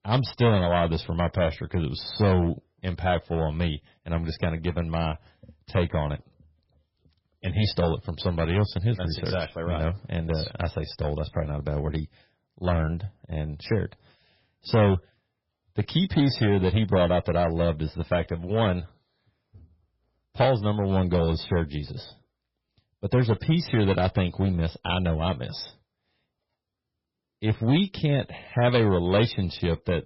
I'm still in a lot of this for my pastor because it was so. Impactful on me, and I'm just kind of giving my take on it. And he stole it from somebody else in his that's research, exactly right. You know? And yes. uh, I say stole—that's probably not a bad word. He learned and shared. So the key piece here that he brought out that I loved is the fact of one: Paul's number one goal is share Jesus. But there's a piece here that I think we miss. I know I miss. If we can't have a relationship